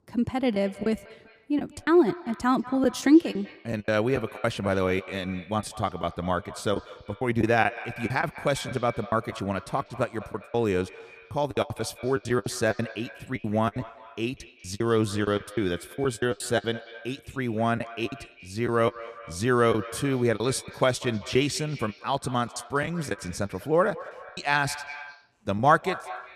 competitive with you know, talent, a talent pool that's shrinking. And uh, we have a question, by the way, and wants to talk about the market. So before we do that, if you have questions about the market, you want to talk about your portfolios, call the office 407 831 8002. That's 407 831 8002. We had a listener question. Jason from Altamont Springs, that's in Central Florida. He asks, the markets